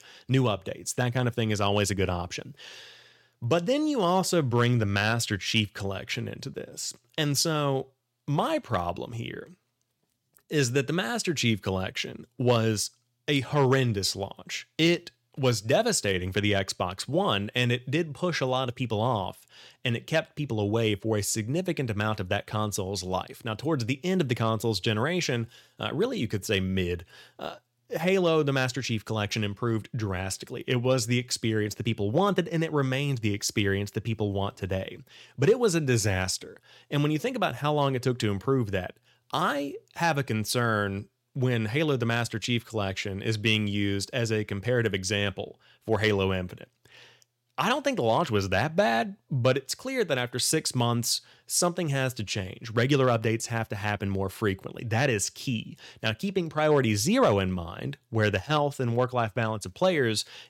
new updates that kind of thing is always a good option but then you also bring the Master Chief Collection into this. And so, my problem here is that the Master Chief Collection was a horrendous launch. It was devastating for the Xbox One, and it did push a lot of people off, and it kept people away for a significant amount of that console's life. Now, towards the end of the console's generation, uh, really you could say mid. Uh, Halo the Master Chief Collection improved drastically. It was the experience that people wanted, and it remains the experience that people want today. But it was a disaster. And when you think about how long it took to improve that, I have a concern when Halo the Master Chief Collection is being used as a comparative example for Halo Infinite i don't think the launch was that bad but it's clear that after six months something has to change regular updates have to happen more frequently that is key now keeping priority zero in mind where the health and work-life balance of players